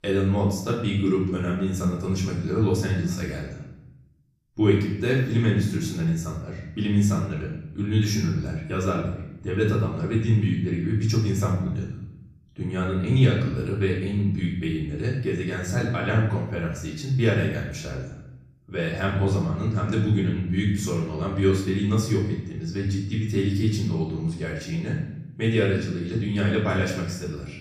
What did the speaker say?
Eden Watts da bir grup önemli insanla tanışmak üzere Los Angeles'a geldi. Bu ekipte film endüstrisinden insanlar, bilim insanları, ünlü düşünürler, yazarlar devlet adamları ve din büyükleri gibi birçok insan bulunuyordu. Dünyanın en iyi akılları ve en büyük beyinleri gezegensel alarm konferansı için bir araya gelmişlerdi. Ve hem o zamanın hem de bugünün büyük bir sorunu olan biyosferi nasıl yok ettiğimiz ve ciddi bir tehlike içinde olduğumuz gerçeğini medya aracılığıyla dünyayla paylaşmak istediler.